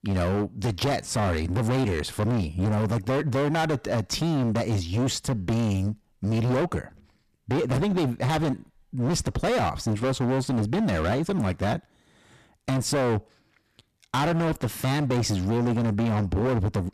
you know the jets sorry the raiders for me you know like they're they're not a, a team that is used to being mediocre they, i think they haven't missed the playoffs since russell wilson has been there right something like that and so i don't know if the fan base is really going to be on board with a